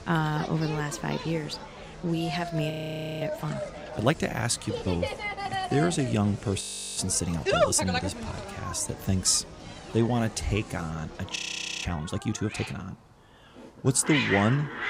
uh, over the last five years, we have made it fun. I'd like to ask you both. If there's a young person sitting out there listening to this podcast that thinks they want to take on a challenge like you two have taken on, what's the one